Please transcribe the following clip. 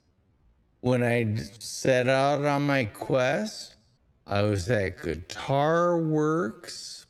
when I set out on my quest, I was at Guitar Works,